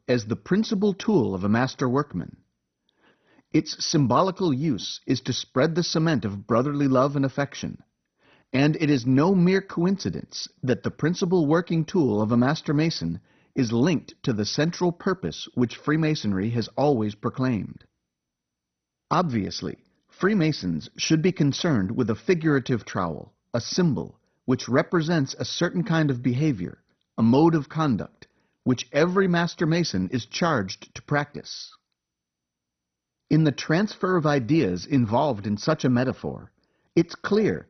as the principal tool of a master workman. Its symbolical use is to spread the cement of brotherly love and affection. And it is no mere coincidence that the principal working tool of a Master Mason is linked to the central purpose which Freemasonry has always proclaimed. Obviously, Freemasons should be concerned with a figurative trowel, a symbol, which represents a certain kind of behavior, a mode of conduct, which every Master Mason is charged to practice. In the transfer of ideas involved in such a metaphor, it's clear